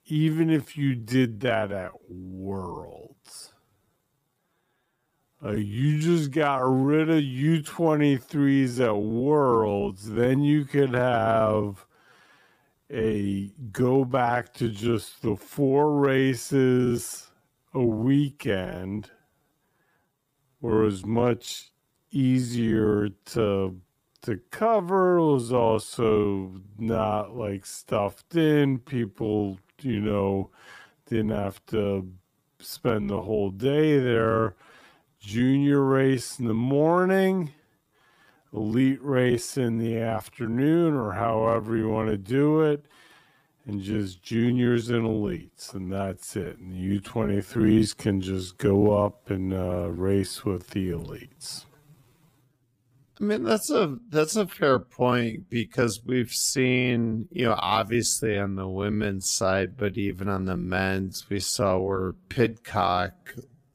even if you did that at worlds uh, you just got rid of u23s at worlds then you could have a go back to just the four races a weekend where it was much easier to to cover it was also not like stuffed in people you know didn't have to spend the whole day there junior race in the morning elite race in the afternoon or however you want to do it and just juniors and elites and that's it and the u23s can just go up and uh, race with the elites i mean that's a that's a fair point because we've seen you know obviously on the women's side but even on the men's we saw where pidcock